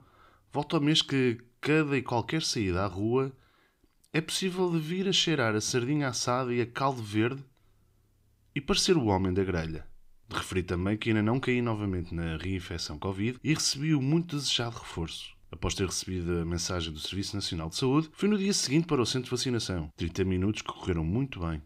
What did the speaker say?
volta ao mês que cada e qualquer saída à rua é possível de vir a cheirar a sardinha assada e a caldo verde e parecer o homem da grelha. De referir também que ainda não caí novamente na reinfecção Covid e recebi o muito desejado reforço. Após ter recebido a mensagem do Serviço Nacional de Saúde, fui no dia seguinte para o Centro de Vacinação. 30 minutos que correram muito bem,